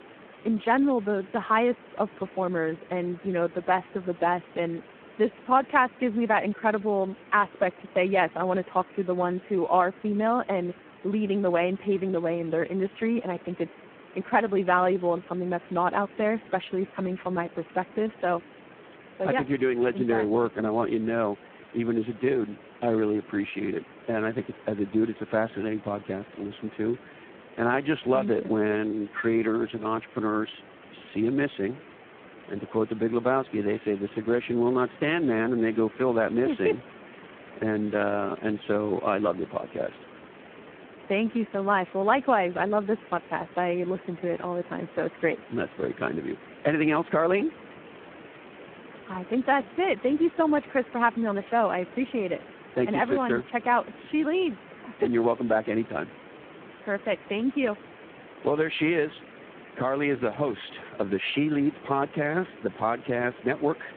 in general the the highest of performers and you know the best of the best and this podcast gives me that incredible aspect to say yes i want to talk to the ones who are female and leading the way and paving the way in their industry and i think it's incredibly valuable and something that's not out there especially coming from my perspective so Yes, I think you're doing legendary that, work, and right. I want you to know, even as a dude, I really appreciate it. And I think it's as a dude, it's a fascinating podcast to listen to. And I just love Thank it you. when creators and entrepreneurs see a missing. And to quote the big Lebowski, they say this aggression will not stand, man, and they go fill that missing. and uh, and so I love your podcast. Thank you so much. Well, likewise, I love this podcast. I listen to it all the time, so it's great. And that's very kind of you. Anything else, Carly? I think that's it. Thank you so much, Chris, for having me on the show. I appreciate it. Thank and you, everyone, sister. Check out She Leads. and you're welcome back anytime. Perfect. Thank you. Well, there she is. Carly is the host of the She Leads podcast, the podcast network